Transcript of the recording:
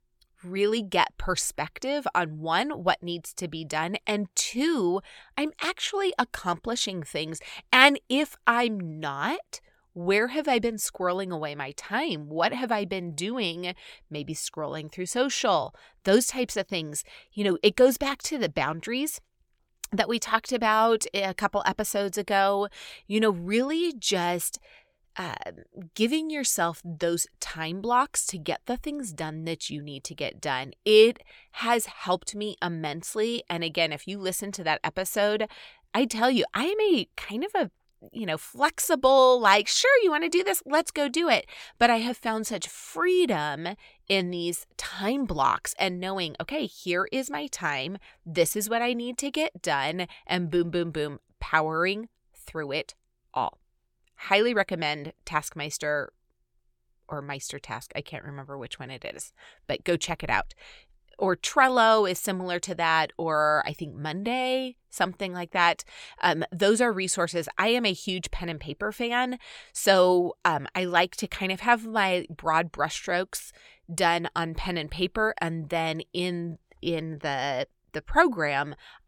Really get perspective on one, what needs to be done, and two, I'm actually accomplishing things. And if I'm not, where have I been squirreling away my time? What have I been doing? Maybe scrolling through social, those types of things. You know, it goes back to the boundaries that we talked about a couple episodes ago. You know, really just. Uh, giving yourself those time blocks to get the things done that you need to get done—it has helped me immensely. And again, if you listen to that episode, I tell you, I am a kind of a, you know, flexible. Like, sure, you want to do this? Let's go do it. But I have found such freedom in these time blocks and knowing, okay, here is my time. This is what I need to get done. And boom, boom, boom, powering through it all. Highly recommend Taskmeister or Meister Task. I can't remember which one it is, but go check it out. Or Trello is similar to that, or I think Monday, something like that. Um, those are resources. I am a huge pen and paper fan. So um, I like to kind of have my broad brushstrokes done on pen and paper and then in in the the program